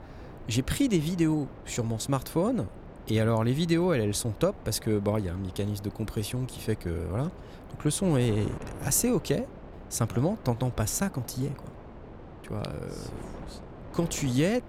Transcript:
j'ai pris des vidéos sur mon smartphone et alors les vidéos elles elles sont top parce que il bon, y a un mécanisme de compression qui fait que voilà, donc le son est assez ok simplement ouais. t'entends pas ça quand il y est quoi tu vois, euh, c'est fou, ça, hein. Quand tu y es,